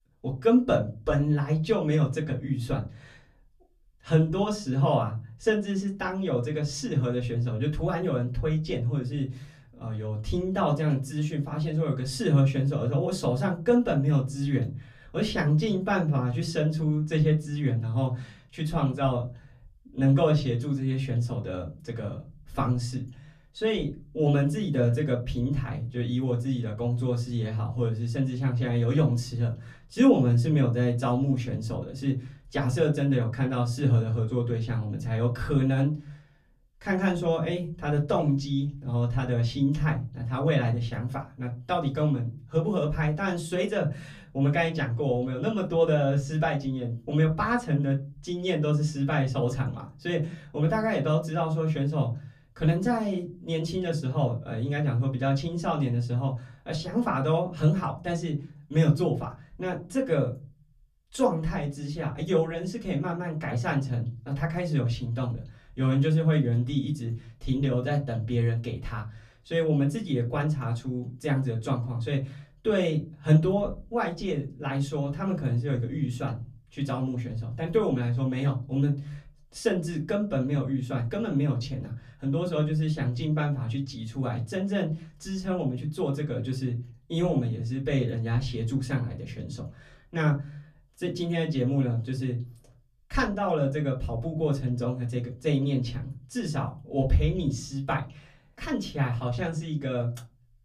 我根本本来就没有这个预算，很多时候啊，甚至是当有这个适合的选手，就突然有人推荐，或者是呃有听到这样的资讯，发现说有个适合选手的时候，我手上根本没有资源，我想尽办法去生出这些资源，然后去创造能够协助这些选手的这个方式，所以。我们自己的这个平台，就以我自己的工作室也好，或者是甚至像现在有泳池了，其实我们是没有在招募选手的。是假设真的有看到适合的合作对象，我们才有可能看看说，哎、欸，他的动机，然后他的心态，那他未来的想法，那到底跟我们合不合拍？但随着我们刚才讲过，我们有那么多的失败经验，我们有八成的经验都是失败收场嘛，所以我们大概也都知道说选手。可能在年轻的时候，呃，应该讲说比较青少年的时候，呃，想法都很好，但是没有做法。那这个状态之下、呃，有人是可以慢慢改善成，啊、呃，他开始有行动的；有人就是会原地一直停留在等别人给他。所以我们自己也观察出这样子的状况。所以对很多外界来说，他们可能是有一个预算去招募选手，但对我们来说没有。我们。甚至根本没有预算，根本没有钱呐、啊。很多时候就是想尽办法去挤出来，真正支撑我们去做这个，就是因为我们也是被人家协助上来的选手。那这今天的节目呢，就是看到了这个跑步过程中的这个这一面墙，至少我陪你失败，看起来好像是一个。